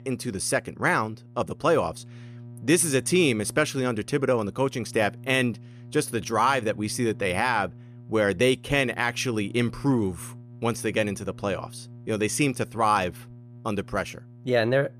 into the second round of the playoffs. This is a team, especially under Thibodeau and the coaching staff, and just the drive that we see that they have, where they can actually improve once they get into the playoffs. You know, they seem to thrive under pressure. Yeah, and their